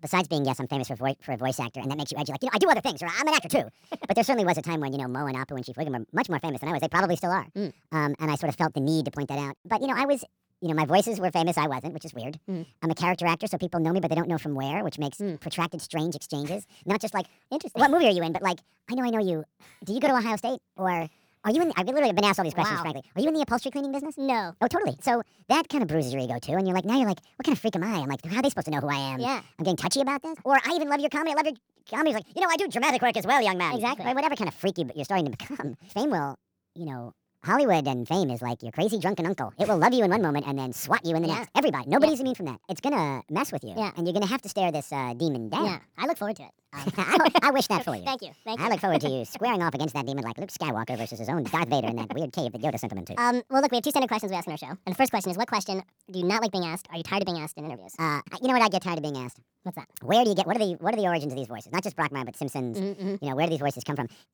Besides being, yes, I'm famous for, vo- for a voice actor, and that makes you edgy, like, you know, I do other things, or I'm an actor too. But there certainly was a time when you know Mo and Apu and Chief Wiggum were much more famous than I was. They probably still are, mm. um, and I sort of felt the need to point that out. But you know, I was, you know, my voices were famous. I wasn't, which is weird. Mm. I'm a character actor, so people know me, but they don't know from where, which makes mm. protracted, strange exchanges. Not just like interesting. What movie are you in? But like, I know, I know you. Do you go to Ohio State or? Are you in? The, I've literally been asked all these questions, wow. frankly. Are you in the upholstery cleaning business? No. Oh, totally. So that kind of bruises your ego, too. And you're like, now you're like, what kind of freak am I? I'm like, how are they supposed to know who I am? Yeah. I'm getting touchy about this. Or I even love your comedy. I love your comedy. It's like, you know, I do dramatic work as well, young man. Exactly. Or whatever kind of freak you, you're starting to become, fame will, you know, Hollywood and fame is like your crazy drunken uncle. It will love you in one moment and then swat you in the yeah. next. Everybody, nobody's yeah. immune from that. It's going to mess with you. Yeah. And you're going to have to stare this uh, demon down. Yeah. I look forward to it. Um. I, I wish that for you. Thank you. Thank you. I look forward to you squaring off against that demon like Luke Skywalker versus his own Darth Vader in that weird cave that Yoda sent him into. Um, well, look, we have two standard questions we ask in our show. And the first question is what question? Do you not like being asked? Are you tired of being asked in interviews? Uh, you know what? I get tired of being asked. What's that? Where do you get what are the what are the origins of these voices? Not just Brock but Simpsons. Mm-hmm, mm-hmm. You know, where do these voices come from?